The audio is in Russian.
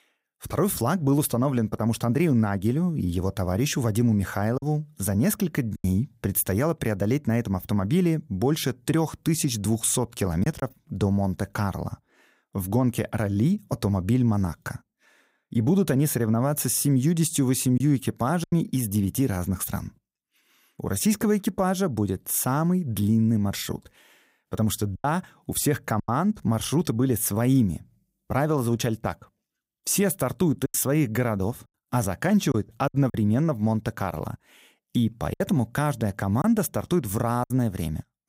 Второй флаг был установлен, потому что Андрею Нагелю и его товарищу Вадиму Михайлову за несколько дней предстояло преодолеть на этом автомобиле больше 3200 километров до Монте-Карло в гонке ралли «Автомобиль Монако». И будут они соревноваться с 78 экипажами из 9 разных стран. У российского экипажа будет самый длинный маршрут. Потому что да, у всех команд маршруты были своими. Правила звучали так – все стартуют из своих городов, а заканчивают одновременно в Монте-Карло. И поэтому каждая команда стартует в разное время,